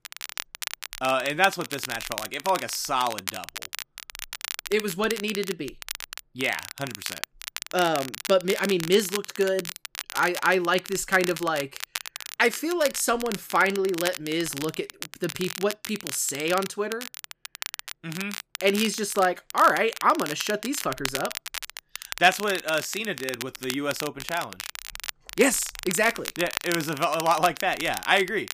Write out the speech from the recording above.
Uh and that's what this match felt like. It felt like a solid double. It was what it needed to be. Yeah, hundred percent um but i mean miz looked good i i like this kind of like i feel like someone finally let miz look at the people what people say on twitter mm-hmm. and he's just like all right i'm going to shut these fuckers up that's what uh cena did with the us open challenge yes exactly yeah it was a, a lot like that yeah i agree